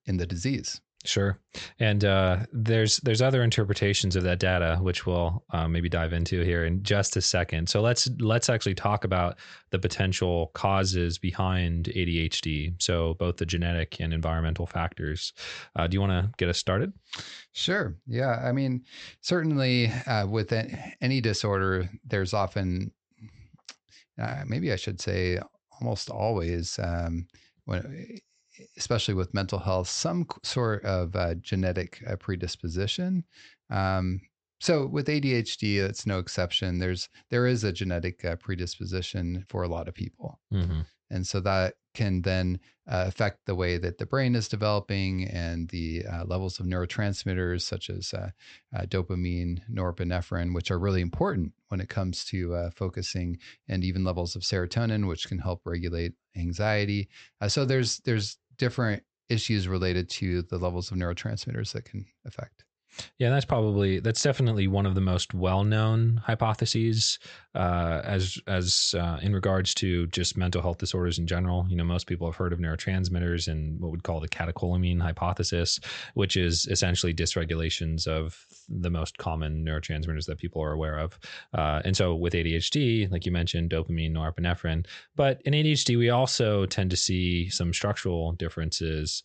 in the disease. Sure, and uh, there's there's other interpretations of that data, which we'll uh, maybe dive into here in just a second. So let's let's actually talk about the potential causes behind ADHD. So both the genetic and environmental factors. Uh, do you want to get us started? Sure. Yeah. I mean, certainly uh, with any disorder, there's often uh, maybe I should say. Almost always, um, when, especially with mental health, some sort of uh, genetic uh, predisposition. Um, so with ADHD, it's no exception. There's there is a genetic uh, predisposition for a lot of people. Mm-hmm and so that can then uh, affect the way that the brain is developing and the uh, levels of neurotransmitters such as uh, uh, dopamine, norepinephrine which are really important when it comes to uh, focusing and even levels of serotonin which can help regulate anxiety uh, so there's there's different issues related to the levels of neurotransmitters that can affect yeah, that's probably, that's definitely one of the most well known hypotheses uh, as, as uh, in regards to just mental health disorders in general. You know, most people have heard of neurotransmitters and what we would call the catecholamine hypothesis, which is essentially dysregulations of the most common neurotransmitters that people are aware of. Uh, and so with ADHD, like you mentioned, dopamine, norepinephrine, but in ADHD, we also tend to see some structural differences